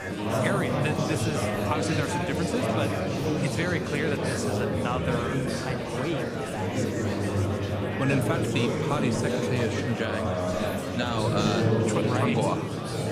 area. The, this is obviously there are some differences, but it's very clear that this is another kind of wave of that same behavior. When in fact, the party secretary of Xinjiang now Chuangua uh, Tru- right.